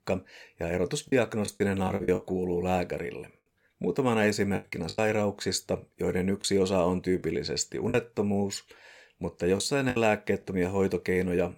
ja erotusdiagnostinen arvio kuuluu lääkärille. Muutamana esimerkkinä sairauksista, joiden yksi osa on tyypillisesti unettomuus, mutta jossain ennen lääkkeettömiä hoitokeinoja